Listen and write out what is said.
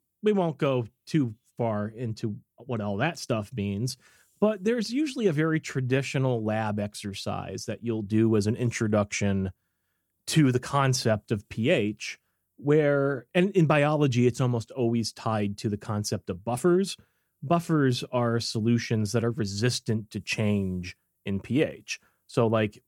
we won't go too far into what all that stuff means. But there's usually a very traditional lab exercise that you'll do as an introduction to the concept of pH, where, and in biology, it's almost always tied to the concept of buffers. Buffers are solutions that are resistant to change in pH. So, like